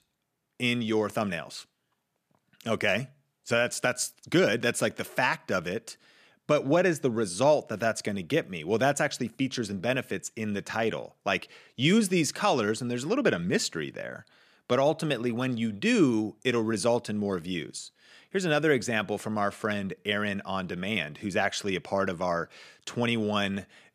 in your thumbnails. Okay? So that's that's good. That's like the fact of it. But what is the result that that's going to get me? Well, that's actually features and benefits in the title. Like, use these colors, and there's a little bit of mystery there. But ultimately, when you do, it'll result in more views. Here's another example from our friend, Erin On Demand, who's actually a part of our 21